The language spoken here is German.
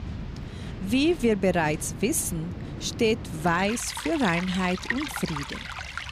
Wie wir bereits wissen, steht Weiß für Reinheit und Frieden.